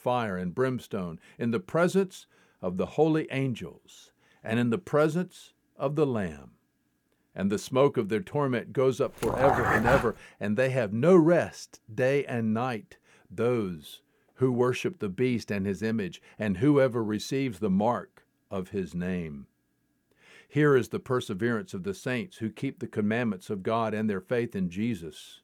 fire and brimstone in the presence of the holy angels and in the presence of the Lamb. And the smoke of their torment goes up forever and ever, and they have no rest day and night, those who worship the beast and his image, and whoever receives the mark of his name. Here is the perseverance of the saints who keep the commandments of God and their faith in Jesus.